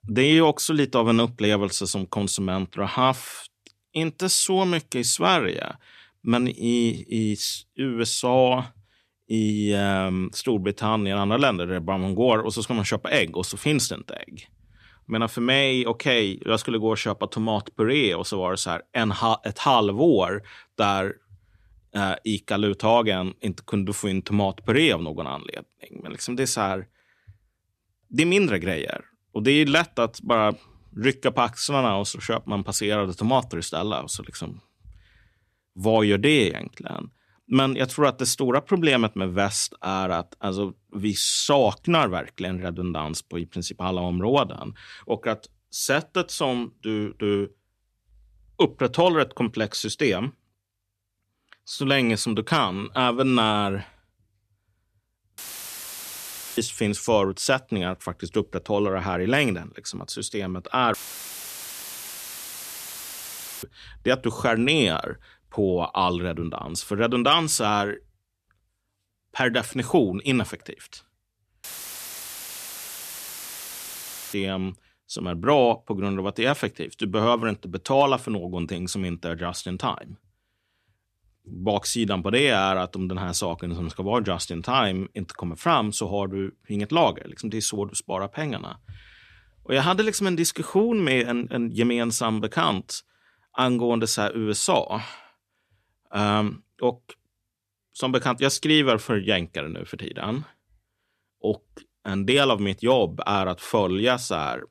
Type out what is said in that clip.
Det är ju också lite av en upplevelse som konsumenter har haft. Inte så mycket i Sverige, men i, i USA, i um, Storbritannien, andra länder där det bara man går och så ska man köpa ägg och så finns det inte ägg. Men för mig, okej, okay, jag skulle gå och köpa tomatpuré och så var det så här en, ett halvår där eh, ICA Luthagen inte kunde få in tomatpuré av någon anledning. Men liksom det, är så här, det är mindre grejer. Och det är ju lätt att bara rycka på och så köper man passerade tomater istället. Och så liksom, vad gör det egentligen? Men jag tror att det stora problemet med väst är att alltså, vi saknar verkligen redundans på i princip alla områden och att sättet som du, du upprätthåller ett komplext system. Så länge som du kan, även när. nödvändigtvis finns förutsättningar att faktiskt upprätthålla det här i längden, liksom att systemet är tidsperspektiv. Det är att du skär ner på all redundans, för redundans är per definition ineffektivt. system som är bra på grund av att det är effektivt. Du behöver inte betala för någonting som inte är just-in-time. Baksidan på det är att om den här saken som ska vara just-in-time inte kommer fram så har du inget lager. Liksom det är så du sparar pengarna. Och jag hade liksom en diskussion med en, en gemensam bekant angående så här, USA. Um, och som bekant, jag skriver för jänkare nu för tiden och en del av mitt jobb är att följa så här,